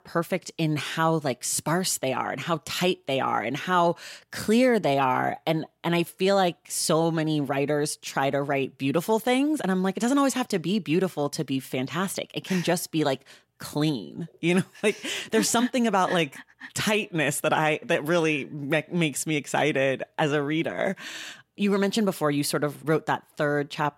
perfect in how like sparse they are and how tight they are and how clear they are and and I feel like so many writers try to write beautiful things, and I'm like it doesn't always have to be beautiful to be fantastic; it can just be like. Clean, you know, like there's something about like tightness that I that really me- makes me excited as a reader. You were mentioned before; you sort of wrote that third